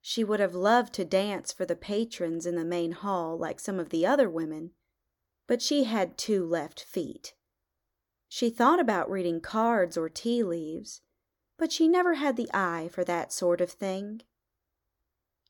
She would have loved to dance for the patrons in the main hall like some of the other women, but she had two left feet. She thought about reading cards or tea leaves, but she never had the eye for that sort of thing.